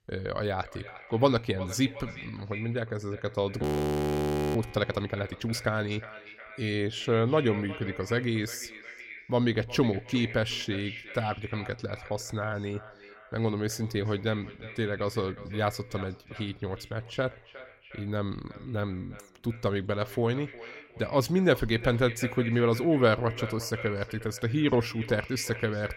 A játék. Akkor vannak ilyen zip, hogy mondják, ezeket a drótkuteleket, amikkel lehet itt csúszkálni, és nagyon működik az egész. Van még egy csomó képesség, tárgyak, amiket lehet használni. Megmondom őszintén, hogy nem. Tényleg azzal játszottam egy 7-8 meccset, így nem, nem tudtam még belefolyni. De az mindenféleképpen tetszik, hogy mivel az overratsat összekeverték, tehát ezt a híros t